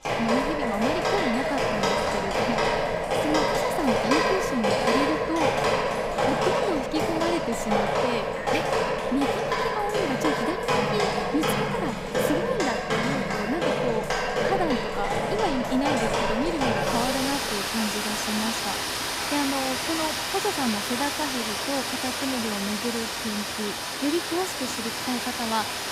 もねヘビもあまり興味なかったんですけれどその細さんの探求心に触れるともうどんどん引き込まれてしまってえっ右巻きが多いんだじゃあ左巻き見つけたらすごいんだって思うとなんかこう花壇とか今いないですけど見る目が変わるなっていう感じがしました。であのこの細さんの「背高ヘビ」とカタツムリをぐる研究より詳しく知りたい方は